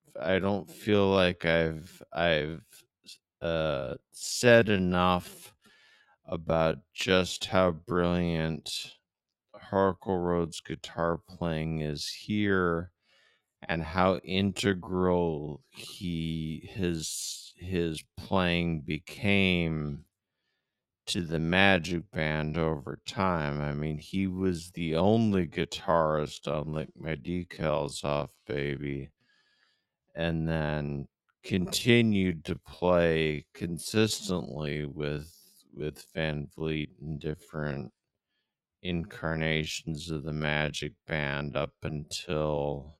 I don't feel like I've I've uh, said enough about just how brilliant Harkle Rhodes guitar playing is here and how integral he his his playing became to the Magic Band over time. I mean he was the only guitarist on "Like My Decals Off Baby and then continued to play consistently with, with Van Vliet and in different incarnations of the Magic Band up until